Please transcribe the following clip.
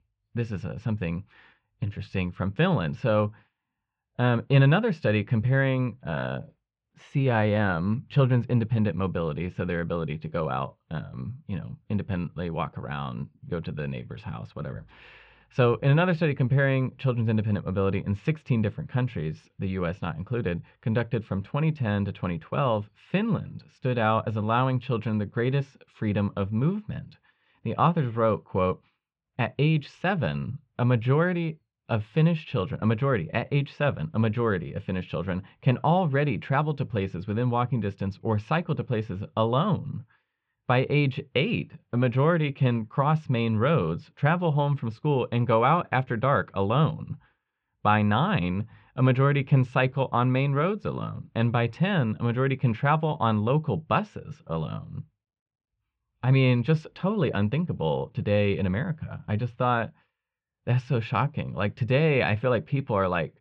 this is a, something. Interesting from Finland. So, um, in another study comparing uh, CIM children's independent mobility, so their ability to go out, um, you know, independently walk around, go to the neighbor's house, whatever. So, in another study comparing children's independent mobility in sixteen different countries, the U.S. not included, conducted from 2010 to 2012, Finland stood out as allowing children the greatest freedom of movement. The authors wrote, "Quote at age seven, a majority." Of Finnish children, a majority at age seven, a majority of Finnish children can already travel to places within walking distance or cycle to places alone. By age eight, a majority can cross main roads, travel home from school, and go out after dark alone. By nine, a majority can cycle on main roads alone. And by 10, a majority can travel on local buses alone. I mean, just totally unthinkable today in America. I just thought. That's so shocking. Like today, I feel like people are like,